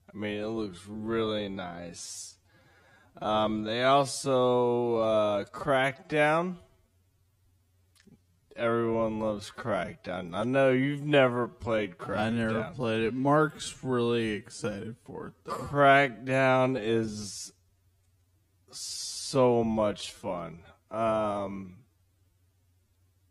I mean, it looks really nice. Um, they also uh, Crackdown. Everyone loves Crackdown. I know you've never played Crackdown. I never played it. Mark's really excited for it. Though. Crackdown is so much fun. Um,